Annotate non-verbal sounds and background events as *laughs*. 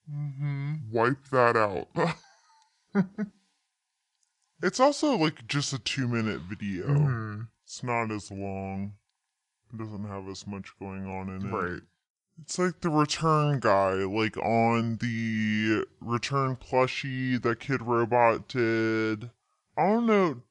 Mm-hmm. Wipe that out. *laughs* it's also like just a two minute video. Mm-hmm. It's not as long, it doesn't have as much going on in it. Right. It's like the return guy, like on the return plushie that Kid Robot did. I don't know